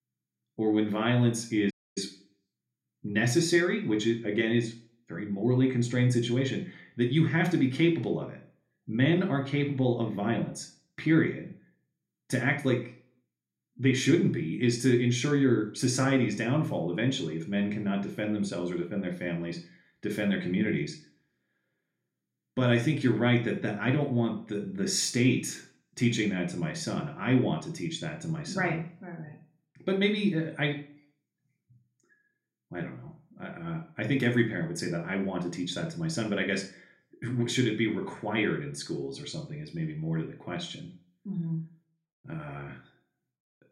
or when violence is necessary which again is a very morally constrained situation that you have to be capable of it men are capable of violence period to act like they shouldn't be is to ensure your society's downfall eventually if men cannot defend themselves or defend their families defend their communities but I think you're right that, that I don't want the, the state teaching that to my son. I want to teach that to my son. Right, right, right. But maybe uh, I, I don't know. Uh, I think every parent would say that I want to teach that to my son. But I guess should it be required in schools or something is maybe more to the question.